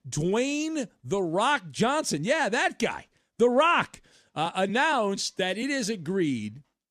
dwayne the rock johnson yeah that guy the rock uh, announced that it is agreed